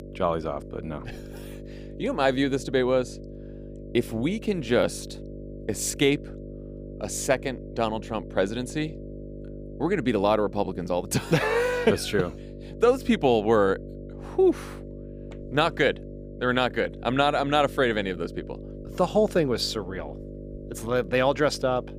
jollies off, but no. you know my view of this debate was if we can just escape a second Donald Trump presidency, we're gonna beat a lot of Republicans all the time. That's true. those people were whew, not good. They were not good. I'm not I'm not afraid of any of those people. The whole thing was surreal. It's, they all dressed up.